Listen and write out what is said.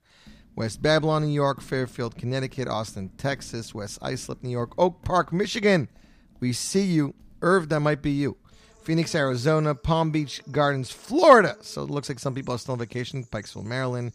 West Babylon, New York. Fairfield, Connecticut. Austin, Texas. West Islip, New York. Oak Park, Michigan. We see you, Irv. That might be you. Phoenix, Arizona. Palm Beach Gardens, Florida. So, it looks like some people are still on vacation. Pikesville, Maryland.